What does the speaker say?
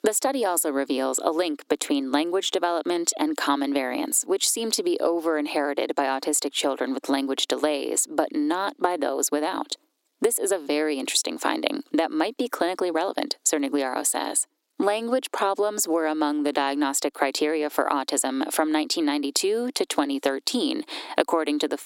The study also reveals a link between language development and common variants, which seem to be over inherited by autistic children with language delays, but not by those without. This is a very interesting finding that might be clinically relevant, Cernigliaro says. Language problems were among the diagnostic criteria for autism from 1992 to 2013, according to the